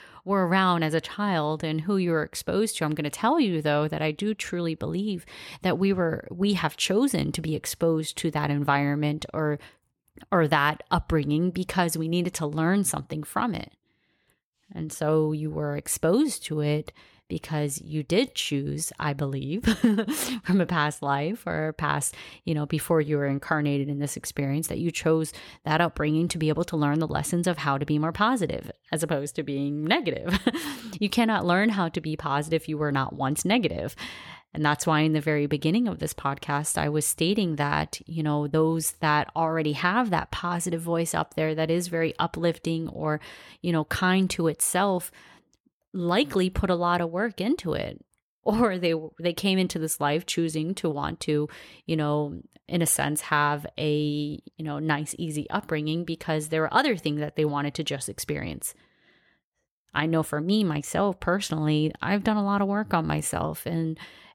were around as a child and who you were exposed to i'm going to tell you though that i do truly believe that we were we have chosen to be exposed to that environment or or that upbringing because we needed to learn something from it and so you were exposed to it because you did choose, I believe, from a past life or past, you know, before you were incarnated in this experience, that you chose that upbringing to be able to learn the lessons of how to be more positive as opposed to being negative. you cannot learn how to be positive if you were not once negative. And that's why, in the very beginning of this podcast, I was stating that, you know, those that already have that positive voice up there that is very uplifting or, you know, kind to itself likely put a lot of work into it or they they came into this life choosing to want to you know in a sense have a you know nice easy upbringing because there were other things that they wanted to just experience i know for me myself personally i've done a lot of work on myself and